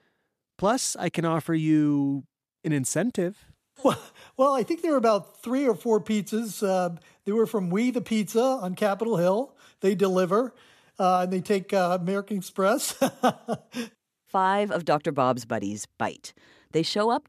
Plus, I can offer you an incentive. Well, I think there were about three or four pizzas. Uh, they were from We the Pizza on Capitol Hill. They deliver uh, and they take uh, American Express. Five of Dr. Bob's buddies bite. They show up